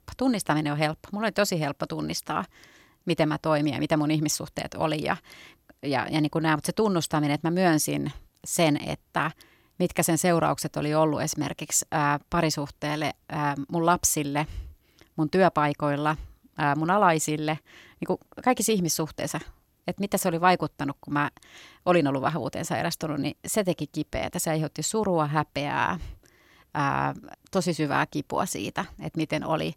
Tunnistaminen on helppo. Mulla oli tosi helppo tunnistaa, miten mä toimin ja mitä mun ihmissuhteet oli ja ja, ja niin kuin nämä, mutta se tunnustaminen, että mä myönsin sen, että mitkä sen seuraukset oli ollut esimerkiksi ää, parisuhteelle, ää, mun lapsille, mun työpaikoilla, ää, mun alaisille, niin kuin kaikissa ihmissuhteissa, että mitä se oli vaikuttanut, kun mä olin ollut vahvuuteen sairastunut, niin se teki kipeää. Se aiheutti surua, häpeää, ää, tosi syvää kipua siitä, että miten oli